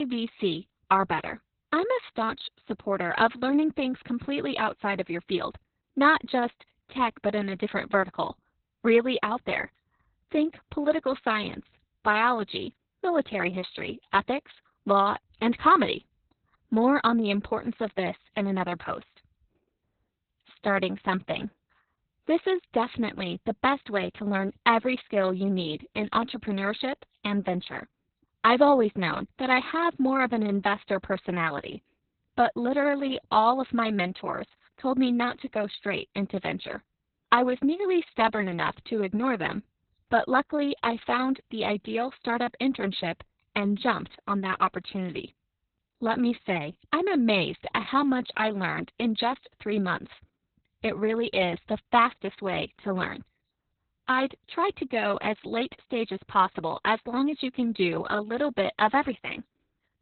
VC are better. I'm a staunch supporter of learning things completely outside of your field. Not just tech but in a different vertical. Really out there. Think political science, biology, military history, ethics, law, and comedy. More on the importance of this in another post. Starting something. This is definitely the best way to learn every skill you need in entrepreneurship and venture. I've always known that I have more of an investor personality, but literally all of my mentors told me not to go straight into venture. I was nearly stubborn enough to ignore them but luckily i found the ideal startup internship and jumped on that opportunity let me say i'm amazed at how much i learned in just three months it really is the fastest way to learn i'd try to go as late stage as possible as long as you can do a little bit of everything